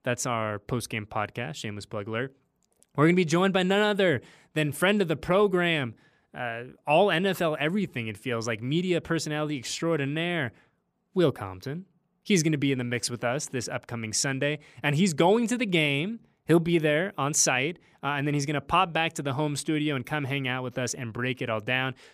that's our post-game podcast shameless plug alert we're going to be joined by none other than friend of the program uh, all NFL, everything it feels like, media personality extraordinaire, Will Compton. He's going to be in the mix with us this upcoming Sunday, and he's going to the game. He'll be there on site, uh, and then he's going to pop back to the home studio and come hang out with us and break it all down.